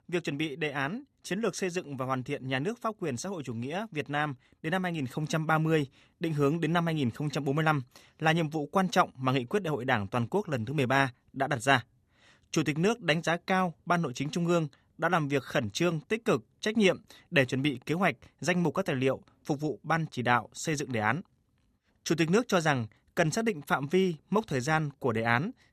việc chuẩn bị đề án chiến lược xây dựng và hoàn thiện nhà nước pháp quyền xã hội chủ nghĩa Việt Nam đến năm 2030, định hướng đến năm 2045 là nhiệm vụ quan trọng mà nghị quyết đại hội đảng toàn quốc lần thứ 13 đã đặt ra. Chủ tịch nước đánh giá cao Ban nội chính Trung ương đã làm việc khẩn trương, tích cực, trách nhiệm để chuẩn bị kế hoạch, danh mục các tài liệu, phục vụ ban chỉ đạo xây dựng đề án. Chủ tịch nước cho rằng cần xác định phạm vi, mốc thời gian của đề án,